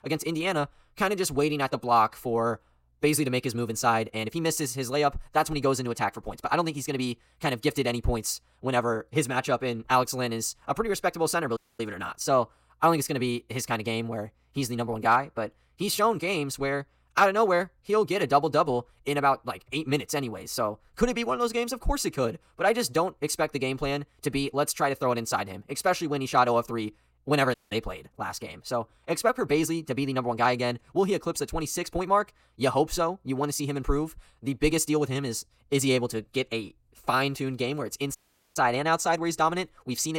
against indiana kind of just waiting at the block for Baisley to make his move inside, and if he misses his, his layup, that's when he goes into attack for points, but I don't think he's going to be kind of gifted any points whenever his matchup in Alex Lin is a pretty respectable center, believe it or not, so I don't think it's going to be his kind of game where he's the number one guy, but he's shown games where, out of nowhere, he'll get a double-double in about like eight minutes anyways, so could it be one of those games? Of course it could. But I just don't expect the game plan to be let's try to throw it inside him, especially when he shot 0 of 3 whenever they played last game. So expect for Baisley to be the number one guy again. Will he eclipse the 26 point mark? You hope so. You want to see him improve. The biggest deal with him is is he able to get a fine tuned game where it's inside and outside where he's dominant? We've seen